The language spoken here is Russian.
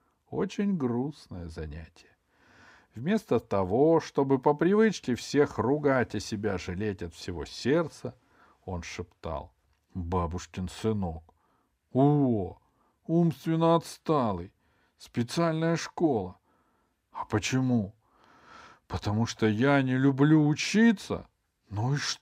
очень грустное занятие. Вместо того, чтобы по привычке всех ругать и себя жалеть от всего сердца, он шептал «Бабушкин сынок! О, умственно отсталый! Специальная школа! А почему? Потому что я не люблю учиться! Ну и